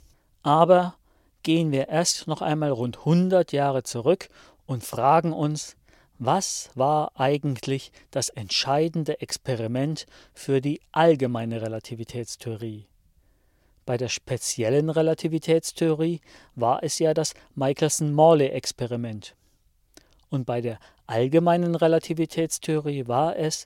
Aber gehen wir erst noch einmal rund 100 Jahre zurück und fragen uns, was war eigentlich das entscheidende Experiment für die allgemeine Relativitätstheorie? Bei der speziellen Relativitätstheorie war es ja das Michelson-Morley-Experiment. Und bei der allgemeinen Relativitätstheorie war es,